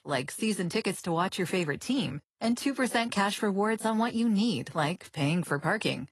like season tickets to watch your favorite team, and 2% cash rewards on what you need, like paying for parking.